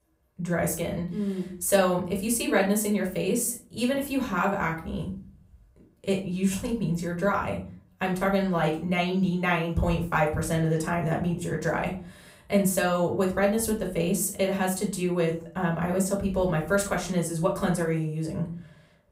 dry skin mm. so if you see redness in your face even if you have acne it usually means you're dry i'm talking like 99.5% of the time that means you're dry and so with redness with the face, it has to do with um, I always tell people my first question is, is what cleanser are you using?